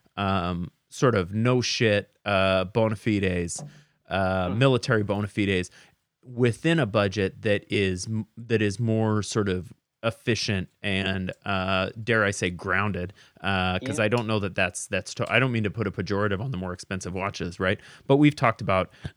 um sort of no shit uh, bona fides, uh hmm. military bona fides within a budget that is that is more sort of efficient and uh dare I say grounded uh, cuz yeah. I don't know that that's that's to, I don't mean to put a pejorative on the more expensive watches right but we've talked about